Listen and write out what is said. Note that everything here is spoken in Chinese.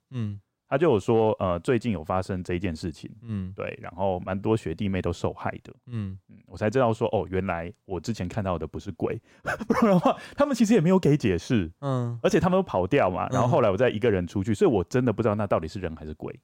。他就有说，呃，最近有发生这件事情，嗯，对，然后蛮多学弟妹都受害的，嗯,嗯我才知道说，哦，原来我之前看到的不是鬼，不 然的话，他们其实也没有给解释，嗯，而且他们都跑掉嘛，然后后来我再一个人出去、嗯，所以我真的不知道那到底是人还是鬼